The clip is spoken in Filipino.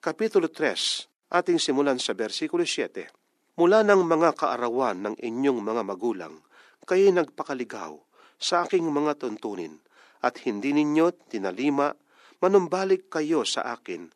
Kapitulo 3, ating simulan sa versikulo 7. Mula ng mga kaarawan ng inyong mga magulang, kayo nagpakaligaw sa aking mga tuntunin, at hindi ninyo tinalima, manumbalik kayo sa akin,